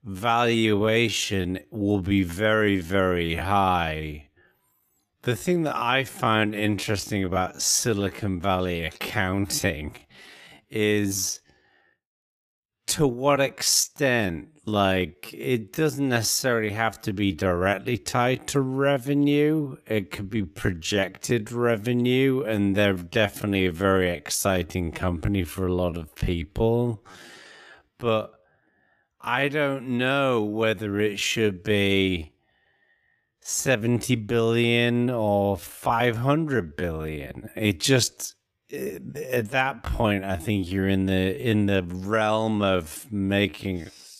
valuation will be very very high. The thing that I found interesting about Silicon Valley accounting is to what extent like it doesn't necessarily have to be directly tied to revenue it could be projected revenue and they're definitely a very exciting company for a lot of people but i don't know whether it should be 70 billion or 500 billion it just at that point i think you're in the in the realm of making